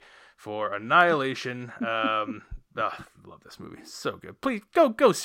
for Annihilation. Um, oh, love this movie, it's so good. Please go go